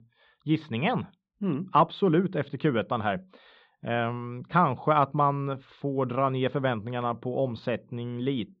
gissningen. Mm. Absolut efter Q1 här. Eh, kanske att man får dra ner förväntningarna på omsättning